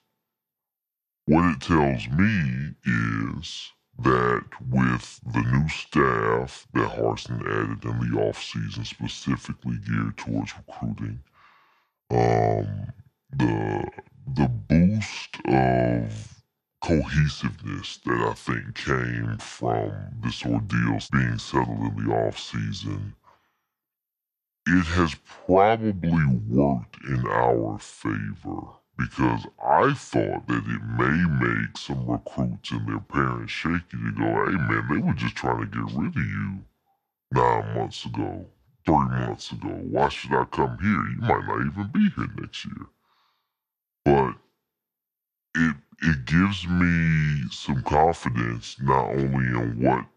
What it tells me is that with the new staff that Harson added in the offseason, specifically geared towards recruiting, um, the the boost of Cohesiveness that I think came from this ordeal being settled in the offseason, it has probably worked in our favor because I thought that it may make some recruits and their parents shaky to go, hey man, they were just trying to get rid of you nine months ago, three months ago. Why should I come here? You might not even be here next year. But it it gives me some confidence not only in what